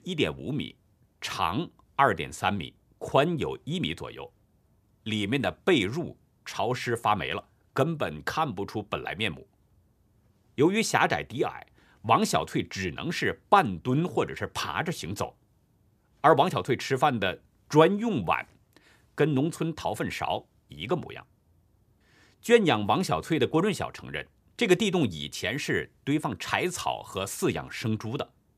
一点五米。长二点三米，宽有一米左右，里面的被褥潮湿发霉了，根本看不出本来面目。由于狭窄低矮，王小翠只能是半蹲或者是爬着行走。而王小翠吃饭的专用碗，跟农村掏粪勺一个模样。圈养王小翠的郭润晓承认，这个地洞以前是堆放柴草和饲养生猪的